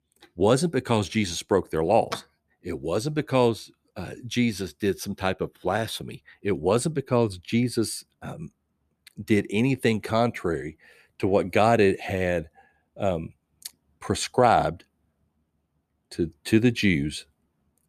Wasn't because Jesus broke their laws. It wasn't because uh, Jesus did some type of blasphemy. It wasn't because Jesus um, did anything contrary to what God had, had um, prescribed to to the Jews